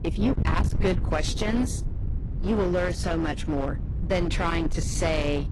if you ask good questions you will learn so much more than trying to say